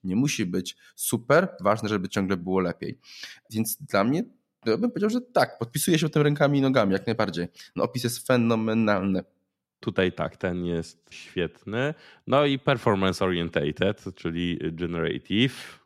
Nie musi być super, ważne, żeby ciągle było lepiej. Więc dla mnie. Bym powiedział, że tak. podpisuje się tym rękami i nogami jak najbardziej. No opis jest fenomenalny. Tutaj tak, ten jest świetny. No i performance-oriented, czyli generative.